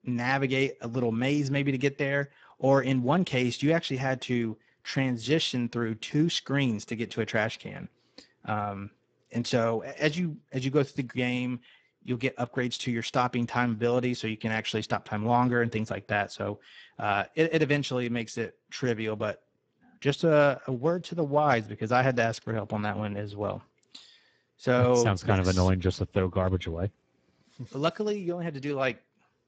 navigate a little maze maybe to get there. Or in one case, you actually had to transition through two screens to get to a trash can. Um, and so as you, as you go through the game, you'll get upgrades to your stopping time ability so you can actually stop time longer and things like that. So uh, it, it eventually makes it trivial. But just a, a word to the wise because I had to ask for help on that one as well. So, that sounds kind yes. of annoying just to throw garbage away. Luckily, you only had to do like